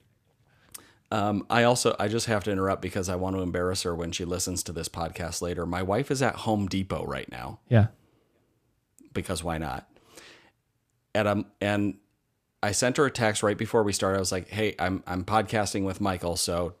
Um, I also I just have to interrupt because I want to embarrass her when she listens to this podcast later. My wife is at Home Depot right now. Yeah. Because why not? And um, and I sent her a text right before we started. I was like, "Hey, I'm I'm podcasting with Michael, so